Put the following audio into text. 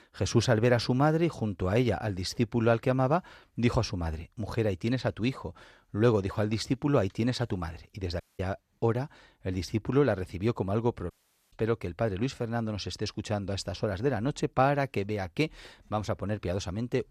Jesús al ver a su madre y junto a ella al discípulo al que amaba, dijo a su madre, mujer, ahí tienes a tu hijo. Luego dijo al discípulo, ahí tienes a tu madre. Y desde aquella... Ora el discípulo la recibió como algo propio. Espero que el padre Luis Fernando nos esté escuchando a estas horas de la noche para que vea que vamos a poner piadosamente